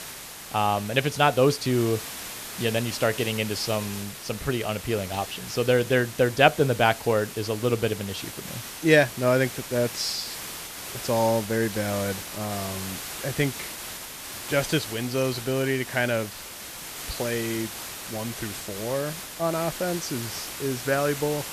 um, and if it's not those two, yeah, then you start getting into some some pretty unappealing options. So their their their depth in the backcourt is a little bit of an issue for me. Yeah, no, I think that that's it's all very valid. Um, I think Justice Winslow's ability to kind of play one through four on offense is is valuable